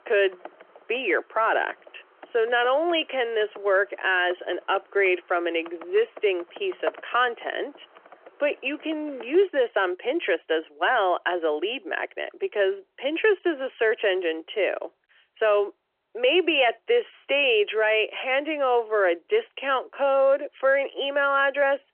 could be your product. So, not only can this work as an upgrade from an existing piece of content, but you can use this on Pinterest as well as a lead magnet because Pinterest is a search engine too. So, maybe at this stage, right, handing over a discount code for an email address,